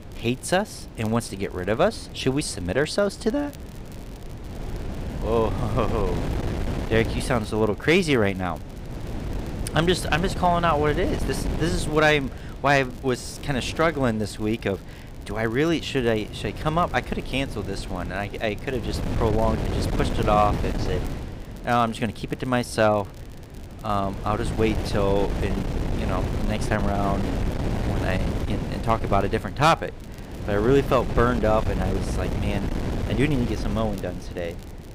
hates us and wants to get rid of us. Should we submit ourselves to that? Oh, ho-ho-ho. Derek, you sounds a little crazy right now. I'm just, I'm just calling out what it is. This, this is what I'm, why I was kind of struggling this week of, do I really, should I, should I come up? I could have canceled this one and I, I could have just prolonged it just pushed it off and say, no, I'm just going to keep it to myself. Um, I'll just wait till in, you know, the next time around and when I and, and talk about a different topic, but I really felt burned up, and I was like, "Man, I do need to get some mowing done today."